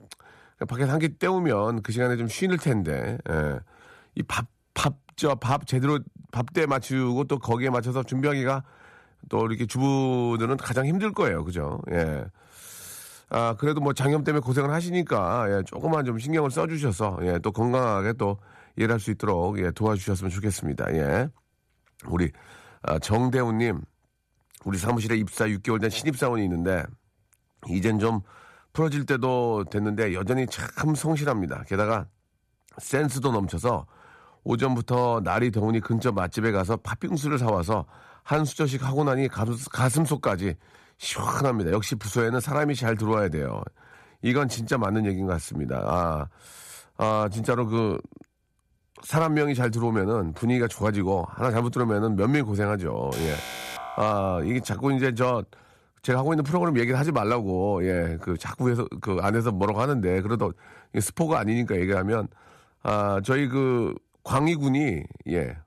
밖에서 한끼 때우면 그 시간에 좀 쉬는 텐데 예 이~ 밥밥 저~ 밥 제대로 밥때 맞추고 또 거기에 맞춰서 준비하기가 또 이렇게 주부들은 가장 힘들 거예요 그죠 예. 아, 그래도 뭐 장염 때문에 고생을 하시니까, 예, 조금만 좀 신경을 써주셔서, 예, 또 건강하게 또 일할 수 있도록, 예, 도와주셨으면 좋겠습니다. 예. 우리, 아, 정대훈님, 우리 사무실에 입사 6개월 된 신입사원이 있는데, 이젠 좀 풀어질 때도 됐는데, 여전히 참 성실합니다. 게다가, 센스도 넘쳐서, 오전부터 날이 더운이 근처 맛집에 가서 팥빙수를 사와서, 한 수저씩 하고 나니 가슴속까지, 시원합니다. 역시 부서에는 사람이 잘 들어와야 돼요. 이건 진짜 맞는 얘기인 것 같습니다. 아, 아, 진짜로 그, 사람명이 잘 들어오면은 분위기가 좋아지고, 하나 잘못 들어오면은 몇 명이 고생하죠. 예. 아, 이게 자꾸 이제 저, 제가 하고 있는 프로그램 얘기를 하지 말라고, 예. 그 자꾸 해서, 그 안에서 뭐라고 하는데, 그래도 이게 스포가 아니니까 얘기하면, 아, 저희 그, 광희군이, 예.